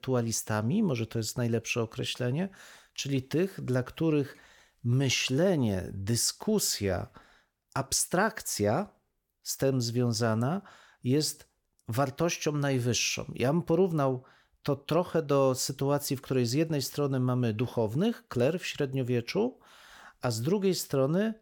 może to jest najlepsze określenie czyli tych, dla których myślenie, dyskusja, abstrakcja z tym związana jest wartością najwyższą. Ja bym porównał to trochę do sytuacji, w której z jednej strony mamy duchownych, kler w średniowieczu, a z drugiej strony